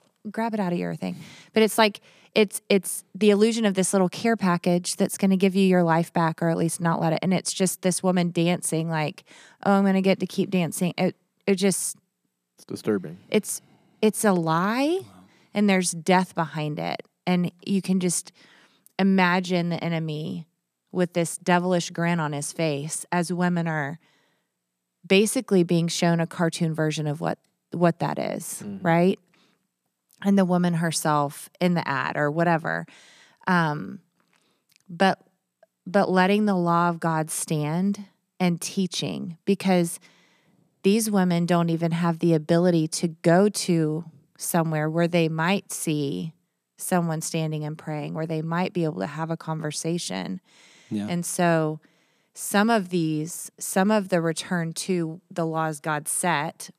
grab it out of your thing. But it's like, it's, it's the illusion of this little care package that's going to give you your life back or at least not let it. And it's just this woman dancing like, oh, I'm going to get to keep dancing. It, it just. It's disturbing. It's, it's a lie wow. and there's death behind it. And you can just imagine the enemy with this devilish grin on his face as women are Basically being shown a cartoon version of what what that is, mm-hmm. right, and the woman herself in the ad or whatever um, but but letting the law of God stand and teaching, because these women don't even have the ability to go to somewhere where they might see someone standing and praying where they might be able to have a conversation, yeah. and so. Some of these, some of the return to the laws God set,